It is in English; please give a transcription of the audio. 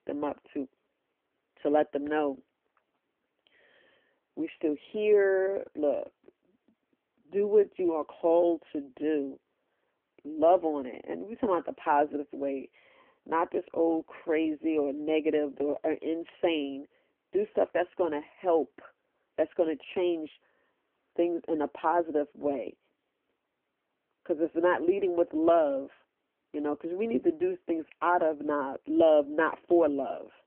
them up, to to let them know. We still here. Look, do what you are called to do. Love on it, and we talking about the positive way, not this old crazy or negative or insane. Do stuff that's going to help, that's going to change things in a positive way. Because if are not leading with love, you know, because we need to do things out of not love, not for love.